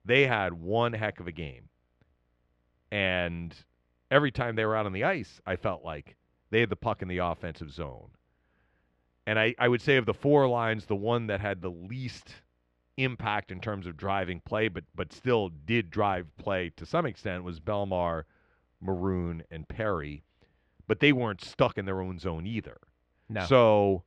They had one heck of a game. And. Every time they were out on the ice, I felt like they had the puck in the offensive zone, and I, I would say of the four lines, the one that had the least impact in terms of driving play, but but still did drive play to some extent, was Belmar, Maroon and Perry, but they weren't stuck in their own zone either. No. So